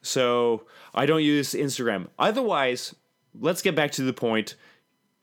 so i don't use instagram otherwise let's get back to the point